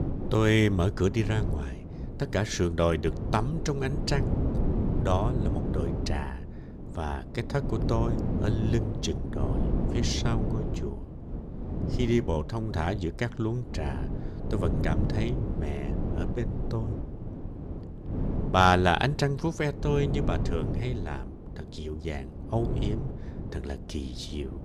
Tôi mở cửa đi ra ngoài tất cả sườn đồi được tắm trong ánh trăng, đó là một đồi trà và cái thớt của tôi ở lưng chừng đồi phía sau ngôi chùa. khi đi bộ thông thả giữa các luống trà, tôi vẫn cảm thấy mẹ ở bên tôi. bà là ánh trăng vuốt ve tôi như bà thường hay làm, thật dịu dàng, âu yếm, thật là kỳ diệu.